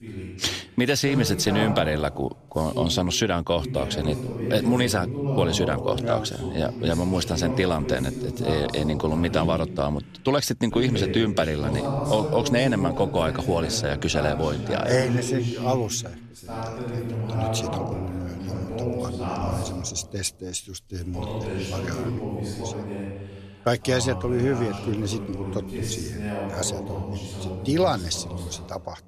se ihmiset sen ympärillä, kun ku on saanut sydänkohtauksen? Niin, mun isä kuoli sydänkohtauksen ja, ja mä muistan sen tilanteen, että et ei ollut niin mitään varoittaa. mutta tuleeko sitten niinku ihmiset ympärillä, niin on, onko ne enemmän koko aika huolissa ja kyselee vointia? Ei ja... ne se alussa ehkä sen jälkeen, mutta nyt siitä on kulunut jo niin monta vuotta ja mä olin semmoisessa testeissä, että mulle tehtiin varjoajannekuvaus. Ja... Kaikki asiat oli hyviä, että kyllä ne sit niinku tottuu siihen, että ne asiat on hyvin, mutta se tilanne silloin, kun se